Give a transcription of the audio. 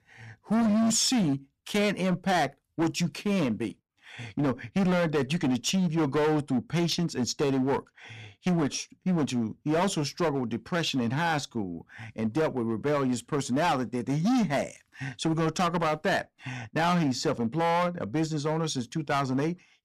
who mm-hmm. you see can impact what you can be. You know, he learned that you can achieve your goals through patience and steady work. He went he went through he also struggled with depression in high school and dealt with rebellious personality that he had. So we're gonna talk about that. Now he's self-employed, a business owner since two thousand eight.